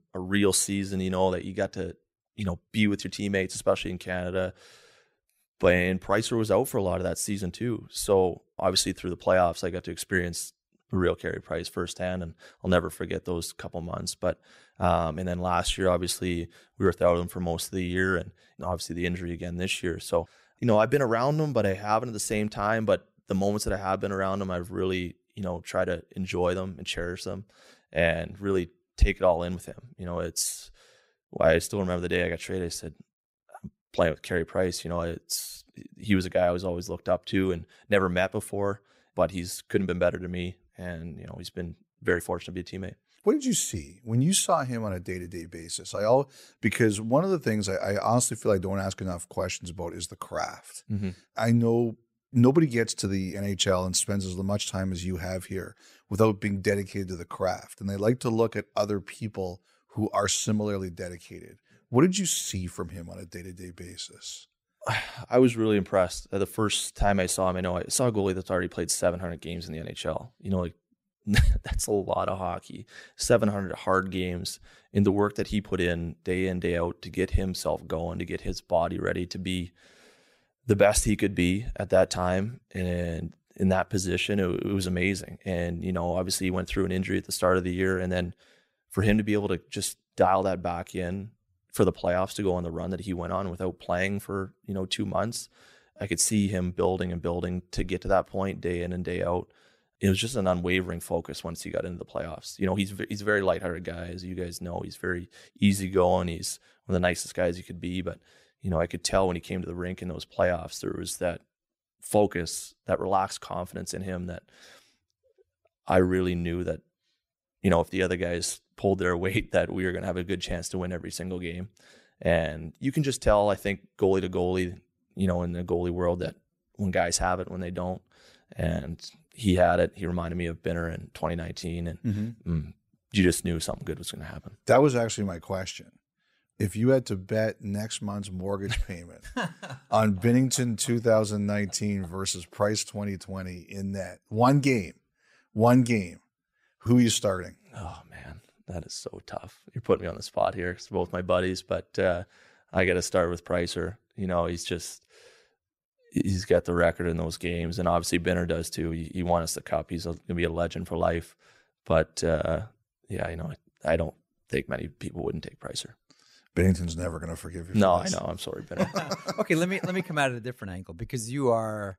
a real season you know that you got to you know be with your teammates especially in Canada but and Pricer was out for a lot of that season too so obviously through the playoffs I got to experience a real carry price firsthand and I'll never forget those couple months but um and then last year obviously we were without them for most of the year and obviously the injury again this year so you know I've been around them but I haven't at the same time but the moments that I have been around them I've really you know try to enjoy them and cherish them and really Take it all in with him. You know, it's why well, I still remember the day I got traded, I said, I'm playing with Kerry Price. You know, it's he was a guy I was always looked up to and never met before, but he's couldn't have been better to me. And, you know, he's been very fortunate to be a teammate. What did you see when you saw him on a day-to-day basis? I all because one of the things I, I honestly feel I don't ask enough questions about is the craft. Mm-hmm. I know Nobody gets to the NHL and spends as much time as you have here without being dedicated to the craft, and they like to look at other people who are similarly dedicated. What did you see from him on a day-to-day basis? I was really impressed the first time I saw him. I know, I saw a goalie that's already played seven hundred games in the NHL. You know, like that's a lot of hockey seven hundred hard games. In the work that he put in day in day out to get himself going, to get his body ready to be. The best he could be at that time and in that position, it was amazing. And, you know, obviously he went through an injury at the start of the year. And then for him to be able to just dial that back in for the playoffs to go on the run that he went on without playing for, you know, two months, I could see him building and building to get to that point day in and day out. It was just an unwavering focus once he got into the playoffs. You know, he's, he's a very lighthearted guy, as you guys know, he's very easy going. He's one of the nicest guys you could be. But, you know i could tell when he came to the rink in those playoffs there was that focus that relaxed confidence in him that i really knew that you know if the other guys pulled their weight that we were going to have a good chance to win every single game and you can just tell i think goalie to goalie you know in the goalie world that when guys have it when they don't and he had it he reminded me of binner in 2019 and mm-hmm. you just knew something good was going to happen that was actually my question If you had to bet next month's mortgage payment on Bennington 2019 versus Price 2020 in that one game, one game, who are you starting? Oh, man, that is so tough. You're putting me on the spot here because both my buddies, but uh, I got to start with Pricer. You know, he's just, he's got the record in those games. And obviously, Binner does too. He he won us the cup. He's going to be a legend for life. But uh, yeah, you know, I, I don't think many people wouldn't take Pricer. Bennington's never going to forgive you. For no, this. I know. I'm sorry, Bennington. okay, let me, let me come at it a different angle because you are,